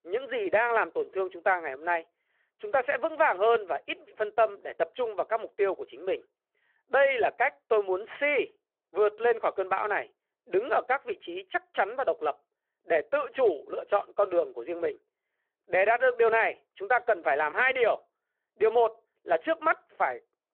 những gì đang làm tổn thương chúng ta ngày hôm nay Chúng ta sẽ vững vàng hơn và ít bị phân tâm để tập trung vào các mục tiêu của chính mình. Đây là cách tôi muốn si vượt lên khỏi cơn bão này, đứng ở các vị trí chắc chắn và độc lập để tự chủ lựa chọn con đường của riêng mình. Để đạt được điều này, chúng ta cần phải làm hai điều. Điều một là trước mắt phải